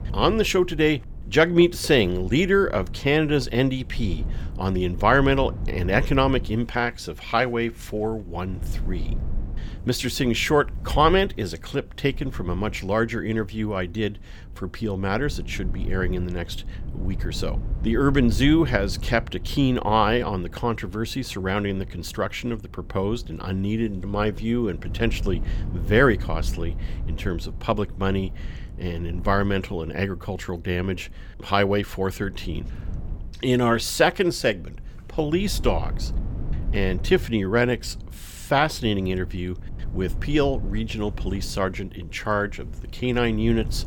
On the show today, Jagmeet Singh, leader of Canada's NDP, on the environmental and economic impacts of Highway 413. Mr. Singh's short comment is a clip taken from a much larger interview I did for Peel Matters that should be airing in the next week or so. The Urban Zoo has kept a keen eye on the controversy surrounding the construction of the proposed and unneeded, in my view, and potentially very costly in terms of public money. And environmental and agricultural damage, Highway 413. In our second segment, police dogs, and Tiffany Rennick's fascinating interview with Peel Regional Police Sergeant in charge of the canine units,